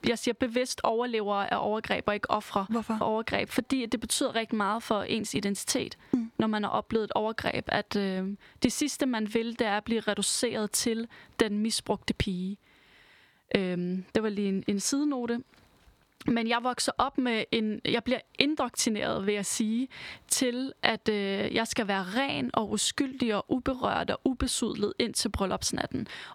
jeg siger bevidst overlevere af overgreb og ikke for overgreb, fordi det betyder rigtig meget for ens identitet, mm. når man har oplevet et overgreb, at øh, det sidste, man vil, det er at blive reduceret til den misbrugte pige. Øh, det var lige en, en sidenote. Men jeg vokser op med en... Jeg bliver indoktrineret ved at sige til at øh, jeg skal være ren og uskyldig og uberørt og ubesudlet ind til bryllupsnatten.